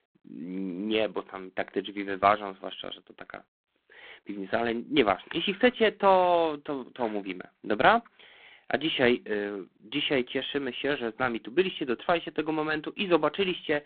nie, bo tam i tak te drzwi wyważą, zwłaszcza, że to taka piwnica, ale nieważne. Jeśli chcecie, to omówimy, to, to dobra? A dzisiaj, yy, dzisiaj cieszymy się, że z nami tu byliście, dotrwaliście tego momentu i zobaczyliście,